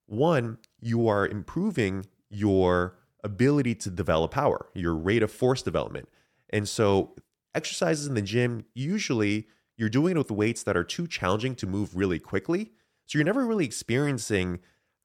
One, you are improving your ability to develop power, your rate of force development. And so, exercises in the gym, usually you're doing it with weights that are too challenging to move really quickly. So, you're never really experiencing.